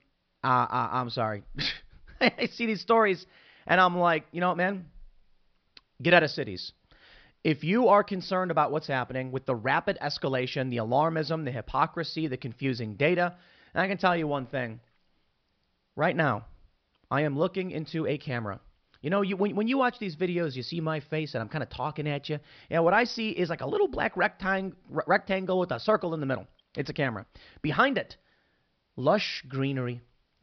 Uh, uh, I'm sorry. I see these stories and I'm like, you know what, man? Get out of cities. If you are concerned about what's happening with the rapid escalation, the alarmism, the hypocrisy, the confusing data, and I can tell you one thing. Right now, I am looking into a camera. You know, you, when, when you watch these videos, you see my face and I'm kind of talking at you. And you know, what I see is like a little black rectang- r- rectangle with a circle in the middle. It's a camera. Behind it, lush greenery,